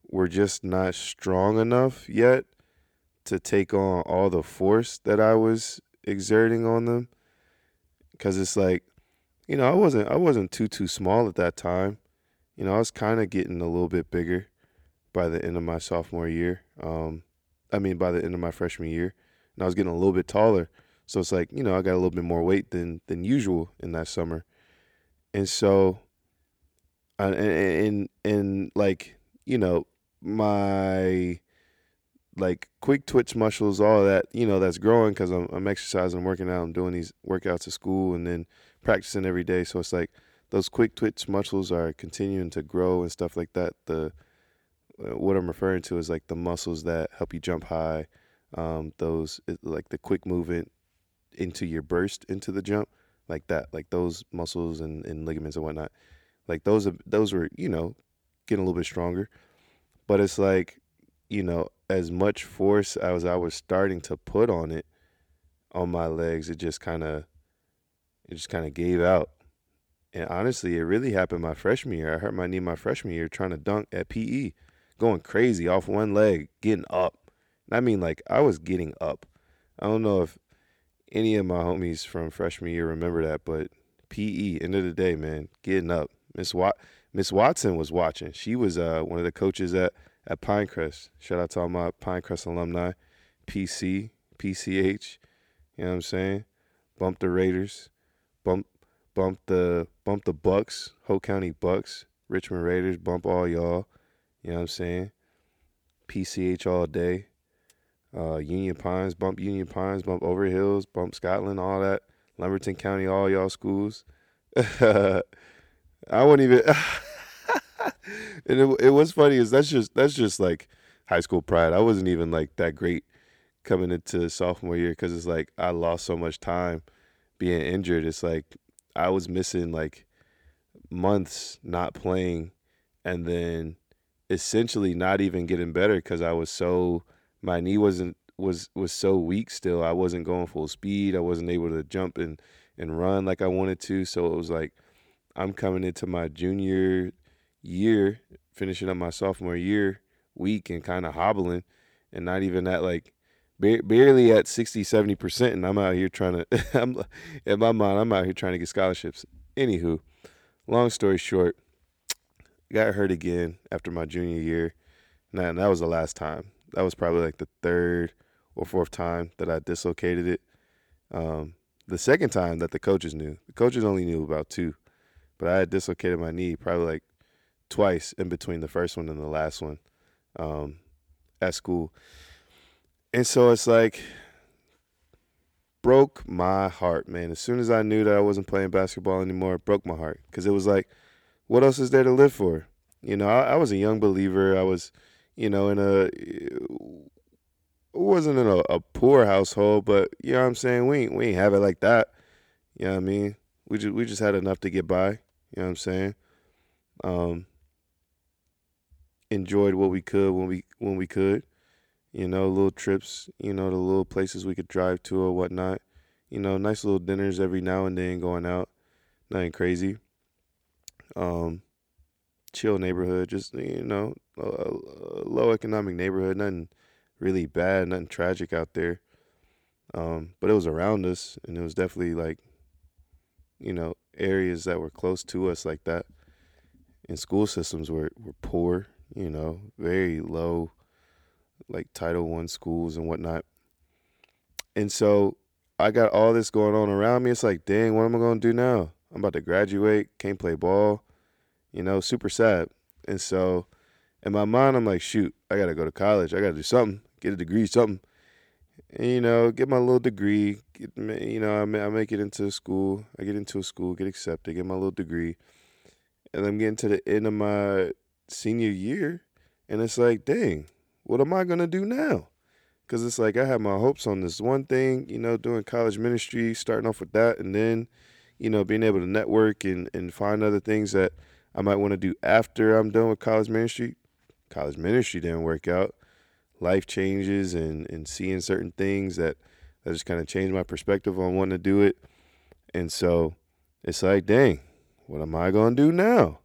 were just not strong enough yet to take on all the force that i was exerting on them cuz it's like you know i wasn't i wasn't too too small at that time you know i was kind of getting a little bit bigger by the end of my sophomore year um i mean by the end of my freshman year and i was getting a little bit taller so it's like you know i got a little bit more weight than than usual in that summer and so and in like you know my like quick twitch muscles, all that you know, that's growing because I'm, I'm exercising, I'm working out, I'm doing these workouts at school and then practicing every day. So it's like those quick twitch muscles are continuing to grow and stuff like that. The what I'm referring to is like the muscles that help you jump high, um, those like the quick movement into your burst into the jump, like that, like those muscles and, and ligaments and whatnot. Like those, are those were you know getting a little bit stronger, but it's like you know as much force as i was starting to put on it on my legs it just kind of it just kind of gave out and honestly it really happened my freshman year i hurt my knee my freshman year trying to dunk at pe going crazy off one leg getting up i mean like i was getting up i don't know if any of my homies from freshman year remember that but pe end of the day man getting up miss wat- miss watson was watching she was uh one of the coaches at at Pinecrest. Shout out to all my Pinecrest alumni, PC, PCH, you know what I'm saying? Bump the Raiders, bump bump the bump the Bucks, Hoke County Bucks, Richmond Raiders, bump all y'all, you know what I'm saying? PCH all day. Uh, Union Pines, bump Union Pines, bump Overhills, bump Scotland, all that. Lumberton County all y'all schools. I wouldn't even and it, it was funny is that's just that's just like high school pride i wasn't even like that great coming into sophomore year because it's like i lost so much time being injured it's like i was missing like months not playing and then essentially not even getting better because i was so my knee wasn't was was so weak still i wasn't going full speed i wasn't able to jump and and run like i wanted to so it was like i'm coming into my junior year finishing up my sophomore year week and kind of hobbling and not even at like barely at 60 70 percent and I'm out here trying to I'm in my mind I'm out here trying to get scholarships anywho long story short got hurt again after my junior year and that, and that was the last time that was probably like the third or fourth time that I dislocated it um the second time that the coaches knew the coaches only knew about two but I had dislocated my knee probably like twice in between the first one and the last one um at school and so it's like broke my heart man as soon as I knew that I wasn't playing basketball anymore it broke my heart because it was like what else is there to live for you know I, I was a young believer I was you know in a wasn't in a, a poor household but you know what I'm saying we ain't, we ain't have it like that you know what I mean we ju- we just had enough to get by you know what I'm saying um, Enjoyed what we could when we when we could, you know, little trips, you know, the little places we could drive to or whatnot, you know, nice little dinners every now and then going out, nothing crazy. Um, chill neighborhood, just you know, a, a low economic neighborhood, nothing really bad, nothing tragic out there. Um, but it was around us, and it was definitely like, you know, areas that were close to us like that, and school systems were were poor. You know, very low, like Title One schools and whatnot. And so, I got all this going on around me. It's like, dang, what am I gonna do now? I'm about to graduate, can't play ball. You know, super sad. And so, in my mind, I'm like, shoot, I gotta go to college. I gotta do something, get a degree, something. And you know, get my little degree. Get, you know, I make it into a school. I get into a school, get accepted, get my little degree. And I'm getting to the end of my senior year and it's like dang what am i gonna do now because it's like i have my hopes on this one thing you know doing college ministry starting off with that and then you know being able to network and and find other things that i might want to do after i'm done with college ministry college ministry didn't work out life changes and and seeing certain things that i just kind of changed my perspective on wanting to do it and so it's like dang what am i gonna do now